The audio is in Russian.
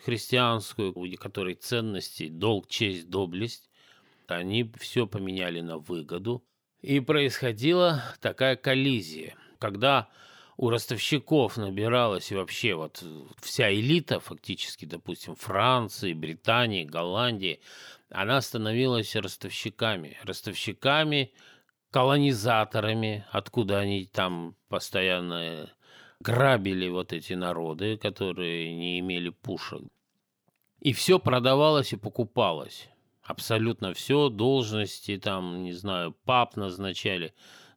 христианскую, у которой ценности долг, честь, доблесть. Они все поменяли на выгоду. И происходила такая коллизия, когда у ростовщиков набиралась и вообще вот вся элита фактически, допустим, Франции, Британии, Голландии, она становилась ростовщиками, ростовщиками колонизаторами, откуда они там постоянно грабили вот эти народы, которые не имели пушек. И все продавалось и покупалось. Абсолютно все должности, там, не знаю, пап назначали